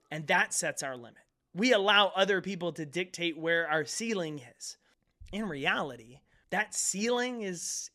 and that sets our limit. We allow other people to dictate where our ceiling is. In reality, that ceiling is